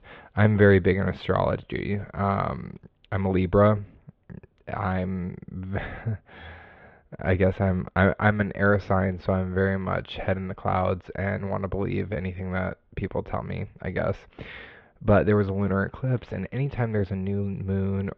I'm very big in astrology um I'm a libra i'm I guess I'm I'm an air sign, so I'm very much head in the clouds and want to believe anything that people tell me. I guess, but there was a lunar eclipse, and anytime there's a new moon